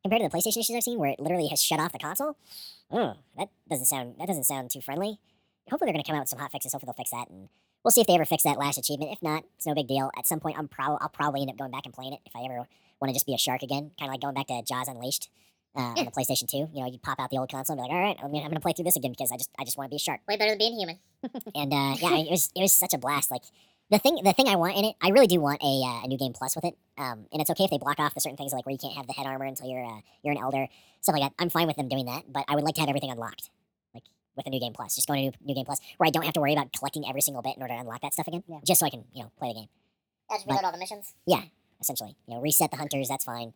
compared to the PlayStation issues I've seen where it literally has shut off the console. Oh, that, doesn't sound that doesn't sound too friendly hopefully they're going to come out with some hot fixes hopefully they'll fix that and we'll see if they ever fix that last achievement if not it's no big deal at some point i'm probably i'll probably end up going back and playing it if i ever want to just be a shark again kind of like going back to jaws unleashed uh yeah. on the playstation 2 you know you pop out the old console and be like all right i'm gonna play through this again because i just i just want to be a shark way better than being human and uh yeah it was it was such a blast like the thing the thing I want in it I really do want a uh, a new game plus with it um and it's okay if they block off the certain things like where you can't have the head armor until you're uh, you're an elder stuff like that I'm fine with them doing that but I would like to have everything unlocked like with a new game plus just going a new, new game plus where I don't have to worry about collecting every single bit in order to unlock that stuff again yeah. just so I can you know play the game. Yeah, just reload but, all the missions. Yeah, essentially, you know, reset the hunters. That's fine.